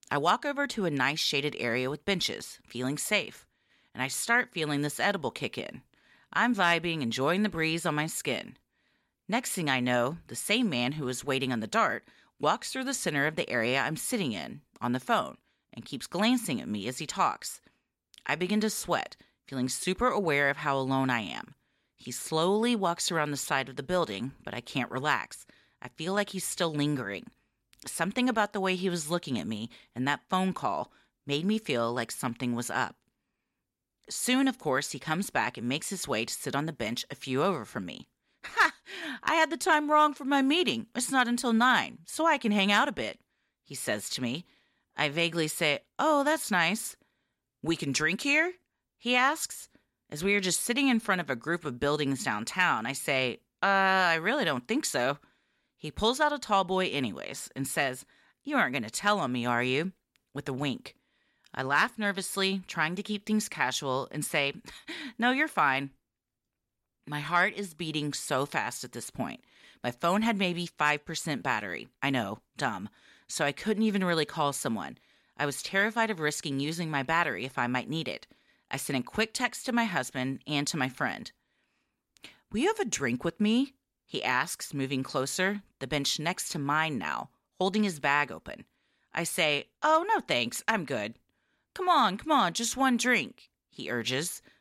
I walk over to a nice shaded area with benches, feeling safe, and I start feeling this edible kick in. I'm vibing, enjoying the breeze on my skin. Next thing I know, the same man who was waiting on the dart walks through the center of the area I'm sitting in on the phone and keeps glancing at me as he talks. I begin to sweat, feeling super aware of how alone I am. He slowly walks around the side of the building, but I can't relax. I feel like he's still lingering. Something about the way he was looking at me and that phone call made me feel like something was up. Soon, of course, he comes back and makes his way to sit on the bench a few over from me. Ha. I had the time wrong for my meeting. It's not until nine, so I can hang out a bit, he says to me. I vaguely say, Oh, that's nice. We can drink here? he asks. As we are just sitting in front of a group of buildings downtown, I say, Uh, I really don't think so. He pulls out a tall boy anyways and says, You aren't going to tell on me, are you? with a wink. I laugh nervously, trying to keep things casual, and say, No, you're fine. My heart is beating so fast at this point. My phone had maybe 5% battery. I know, dumb. So I couldn't even really call someone. I was terrified of risking using my battery if I might need it. I sent a quick text to my husband and to my friend. Will you have a drink with me? He asks, moving closer, the bench next to mine now, holding his bag open. I say, Oh, no, thanks. I'm good. Come on, come on. Just one drink, he urges.